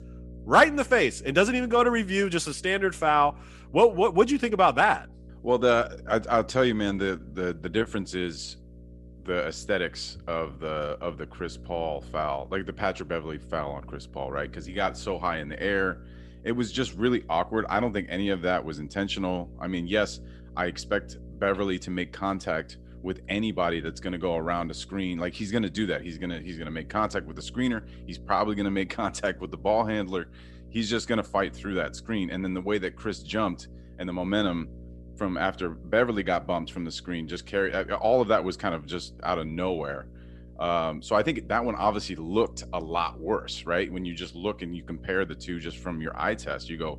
Right in the face. And doesn't even go to review, just a standard foul. What, what what'd you think about that? Well, the I, I'll tell you, man, the, the the difference is the aesthetics of the of the Chris Paul foul, like the Patrick Beverly foul on Chris Paul, right? Because he got so high in the air. It was just really awkward. I don't think any of that was intentional. I mean, yes, I expect Beverly to make contact with anybody that's going to go around a screen. Like he's going to do that. He's going to he's going to make contact with the screener. He's probably going to make contact with the ball handler. He's just going to fight through that screen. And then the way that Chris jumped and the momentum from after Beverly got bumped from the screen just carry all of that was kind of just out of nowhere. Um, So I think that one obviously looked a lot worse, right? When you just look and you compare the two, just from your eye test, you go,